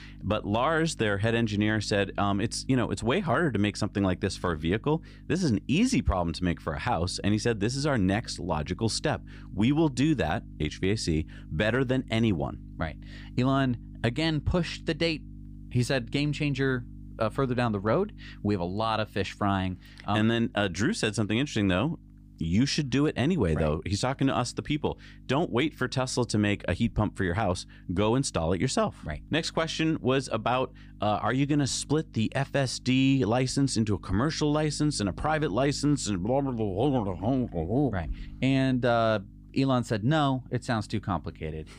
But Lars, their head engineer, said um, it's, you know, it's way harder to make something like this for a vehicle. This is an easy problem to make for a house. And he said, this is our next logical step. We will do that, HVAC, better than anyone. Right. Elon again pushed the date. He said, game changer. Uh, further down the road we have a lot of fish frying um, and then uh, drew said something interesting though you should do it anyway right. though he's talking to us the people don't wait for tesla to make a heat pump for your house go install it yourself right next question was about uh, are you going to split the fsd license into a commercial license and a private license and blah blah blah, blah, blah, blah, blah, blah. right and uh Elon said no, it sounds too complicated.